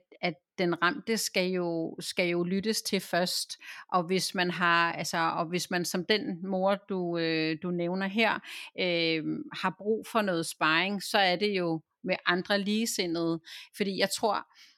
at den ramte skal jo, skal jo lyttes til først, og hvis man har, altså, og hvis man som den mor, du, øh, du nævner her, øh, har brug for noget sparring, så er det jo med andre ligesindede, fordi jeg tror,